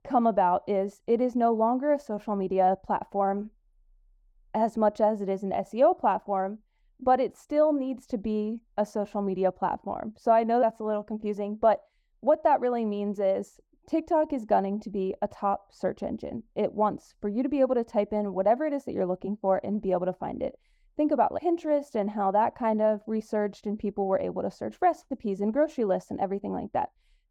come about is it is no longer a social media platform as much as it is an SEO platform, but it still needs to be a social media platform. So I know that's a little confusing, but what that really means is TikTok is gunning to be a top search engine. It wants for you to be able to type in whatever it is that you're looking for and be able to find it. Think about like interest and how that kind of resurged and people were able to search recipes and grocery lists and everything like that.